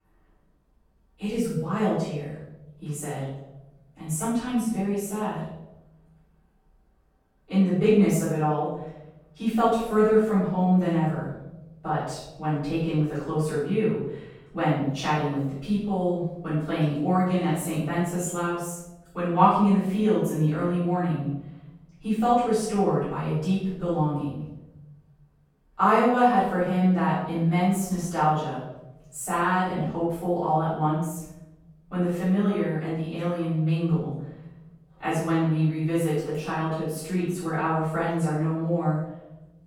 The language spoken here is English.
It is wild here. He said, and sometimes very sad. In the bigness of it all, he felt further from home than ever, but when taken with a closer view, when chatting with the people, when playing organ at St. Wenceslaus, when walking in the fields in the early morning, he felt restored by a deep belonging. Iowa had for him that immense nostalgia, sad and hopeful all at once when the familiar and the alien mingle, as when we revisit the childhood streets where our friends are no more,